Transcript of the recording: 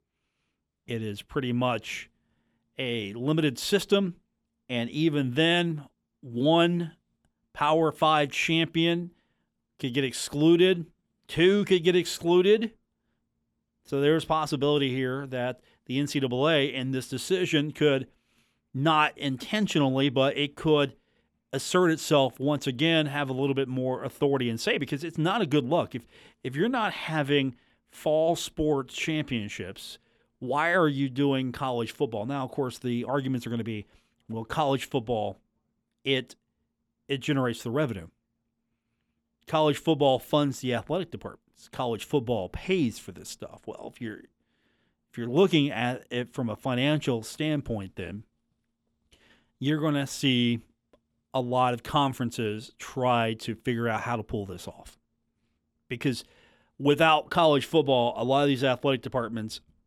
It is pretty much a limited system. And even then, one Power Five champion could get excluded. Two could get excluded. So there's possibility here that the NCAA in this decision could – not intentionally but it could assert itself once again have a little bit more authority and say because it's not a good look if if you're not having fall sports championships why are you doing college football now of course the arguments are going to be well college football it it generates the revenue college football funds the athletic departments college football pays for this stuff well if you're, if you're looking at it from a financial standpoint then You're going to see a lot of conferences try to figure out how to pull this off. Because without college football, a lot of these athletic departments